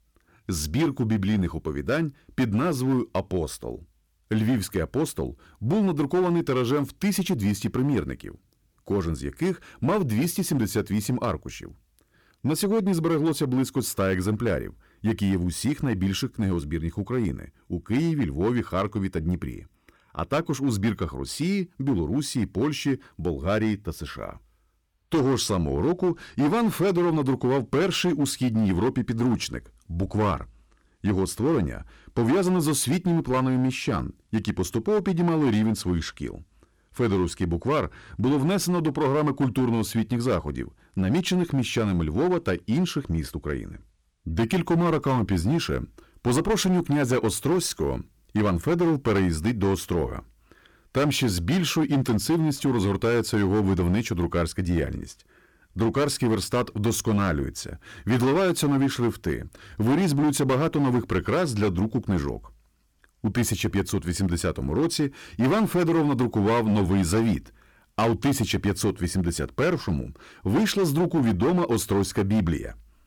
збірку біблійних оповідань під назвою Апостол. Львівський апостол був надрукований тиражем в 1200 примірників, кожен з яких мав 278 аркушів. На сьогодні збереглося близько ста екземплярів. Які є в усіх найбільших книгозбірнях України у Києві, Львові, Харкові та Дніпрі, а також у збірках Росії, Білорусії, Польщі, Болгарії та США? Того ж самого року Іван Федоров надрукував перший у східній Європі підручник буквар. Його створення пов'язане з освітніми планами міщан, які поступово підіймали рівень своїх шкіл. Федоровський буквар було внесено до програми культурно-освітніх заходів, намічених міщанами Львова та інших міст України. Декількома роками пізніше, по запрошенню князя Острозького, Іван Федоров переїздить до Острога. Там ще з більшою інтенсивністю розгортається його видавничо друкарська діяльність. Друкарський верстат вдосконалюється, відливаються нові шрифти, вирізблюється багато нових прикрас для друку книжок. У 1580 році Іван Федоров надрукував новий завіт, а у 1581-му вийшла з друку відома острозька біблія.